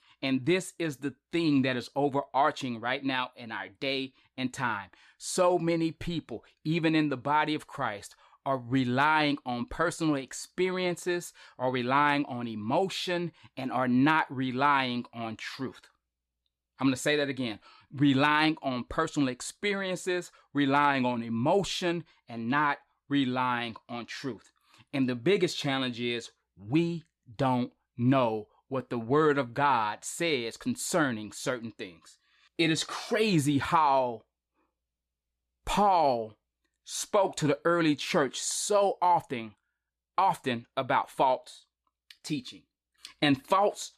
And this is the thing that is overarching right now in our day and time. So many people, even in the body of Christ, are relying on personal experiences, are relying on emotion, and are not relying on truth. I'm gonna say that again relying on personal experiences, relying on emotion, and not relying on truth. And the biggest challenge is we don't know what the word of god says concerning certain things it is crazy how paul spoke to the early church so often often about false teaching and false